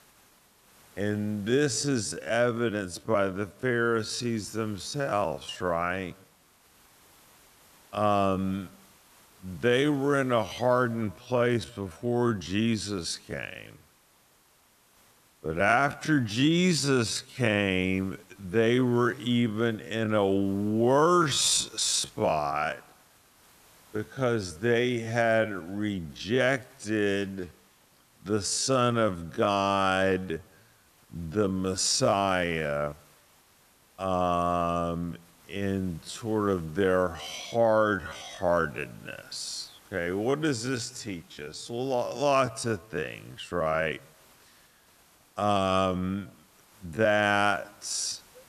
And this is evidenced by the Pharisees themselves, right? Um, they were in a hardened place before Jesus came, but after Jesus came, they were even in a worse spot because they had rejected the Son of God, the Messiah, um, in sort of their hard heartedness. Okay, what does this teach us? Well, lots of things, right? Um, that